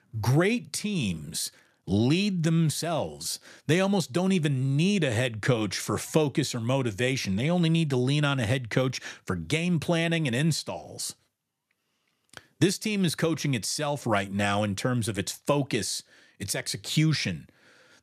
Great teams lead themselves. They almost don't even need a head coach for focus or motivation, they only need to lean on a head coach for game planning and installs. This team is coaching itself right now in terms of its focus. It's execution.